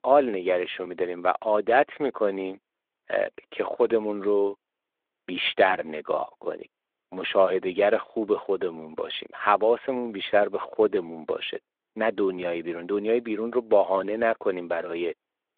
نگرش رو میداریم و عادت میکنیم که خودمون رو بیشتر نگاه کنیم مشاهدگر خوب خودمون باشیم حواسمون بیشتر به خودمون باشه نه دنیای بیرون دنیای بیرون رو بهانه نکنیم برای